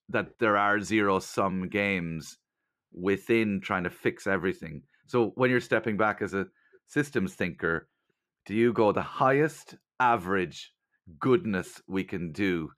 That there are zero sum games within trying to fix everything so when you're stepping back as a systems thinker, do you go the highest average goodness we can do